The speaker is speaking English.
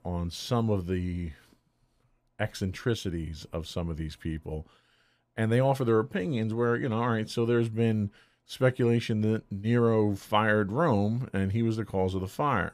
on some of the eccentricities of some of these people, and they offer their opinions. Where you know, all right, so there's been speculation that Nero fired Rome, and he was the cause of the